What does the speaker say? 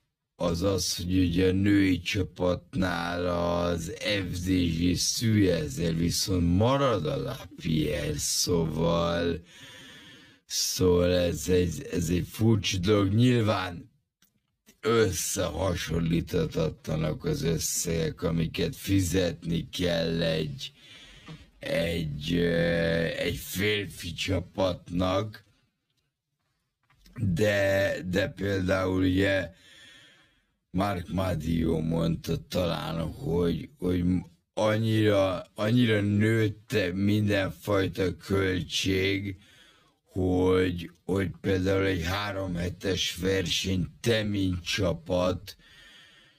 az az, hogy ugye a női csapatnál az FZG szűjezni, viszont marad a Lapier, szóval, szóval ez, egy, ez egy furcsa dolog, nyilván összehasonlítatatlanak az összegek, amiket fizetni kell egy, egy, egy férfi csapatnak, de, de például ugye Márk Mádió mondta talán, hogy, hogy annyira, annyira nőtte mindenfajta költség, hogy, hogy például egy háromhetes verseny, te mint csapat,